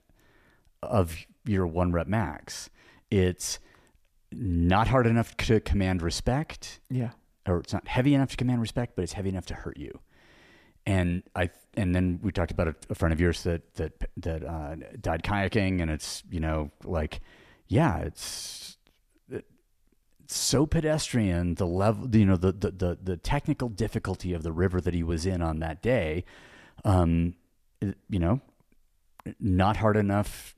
of your one rep max. It's. Not hard enough to command respect, yeah, or it's not heavy enough to command respect, but it's heavy enough to hurt you, and I. And then we talked about a, a friend of yours that that that uh, died kayaking, and it's you know like, yeah, it's, it's so pedestrian. The level, you know, the the the the technical difficulty of the river that he was in on that day, um, it, you know not hard enough